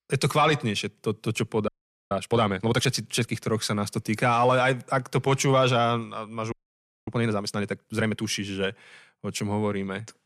je to kvalitnejšie, to, to čo podáš. Podáme. Lebo tak všetci, všetkých troch sa nás to týka. Ale aj ak to počúvaš a, a máš úplne iné zamestnanie, tak zrejme tušíš, že... O čom hovoríme?